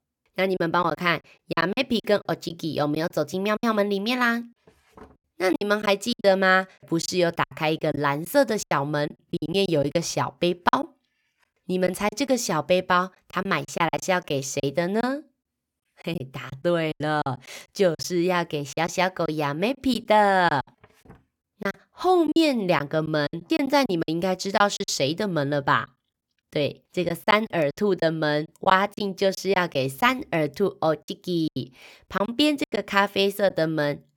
那你们帮我看，亚美皮跟奥 g 吉有没有走进喵喵门里面啦？那你们还记得吗？不是有打开一个蓝色的小门，里面有一个小背包。你们猜这个小背包，它买下来是要给谁的呢？嘿嘿，答对了，就是要给小小狗亚美皮的。那后面两个门，现在你们应该知道是谁的门了吧？对，这个三耳兔的门挖进就是要给三耳兔 o 这 g 旁边这个咖啡色的门